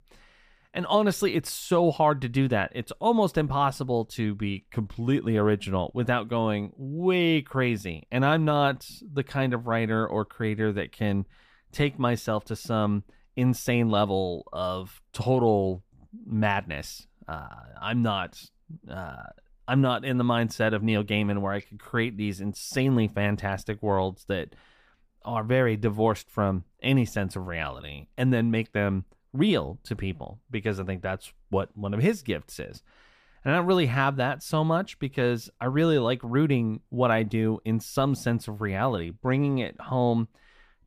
and honestly, it's so hard to do that. It's almost impossible to be completely original without going way crazy. And I'm not the kind of writer or creator that can take myself to some insane level of total madness. Uh, I'm not. Uh, I'm not in the mindset of Neil Gaiman where I could create these insanely fantastic worlds that. Are very divorced from any sense of reality, and then make them real to people because I think that's what one of his gifts is. And I don't really have that so much because I really like rooting what I do in some sense of reality, bringing it home